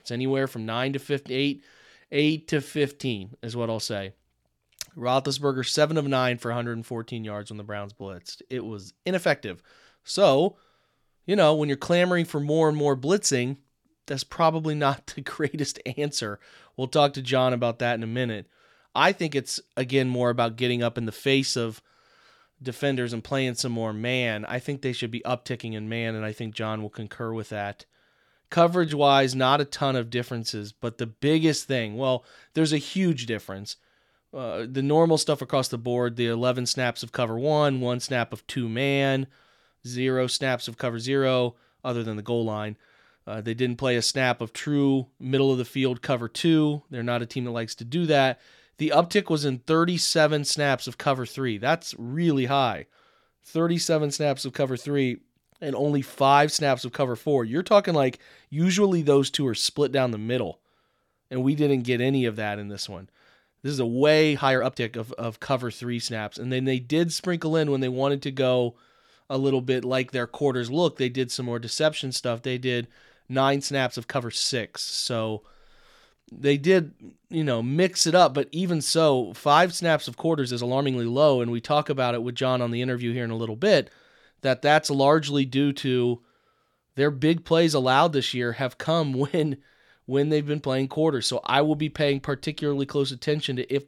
anywhere from nine to 58, eight to 15 is what I'll say. Roethlisberger, seven of nine for 114 yards when the Browns blitzed. It was ineffective. So, you know, when you're clamoring for more and more blitzing, that's probably not the greatest answer. We'll talk to John about that in a minute. I think it's, again, more about getting up in the face of. Defenders and playing some more man. I think they should be upticking in man, and I think John will concur with that. Coverage wise, not a ton of differences, but the biggest thing well, there's a huge difference. Uh, the normal stuff across the board, the 11 snaps of cover one, one snap of two man, zero snaps of cover zero, other than the goal line. Uh, they didn't play a snap of true middle of the field cover two. They're not a team that likes to do that. The uptick was in 37 snaps of cover three. That's really high. 37 snaps of cover three and only five snaps of cover four. You're talking like usually those two are split down the middle, and we didn't get any of that in this one. This is a way higher uptick of, of cover three snaps. And then they did sprinkle in when they wanted to go a little bit like their quarters look. They did some more deception stuff. They did nine snaps of cover six. So they did you know mix it up but even so five snaps of quarters is alarmingly low and we talk about it with John on the interview here in a little bit that that's largely due to their big plays allowed this year have come when when they've been playing quarters so i will be paying particularly close attention to if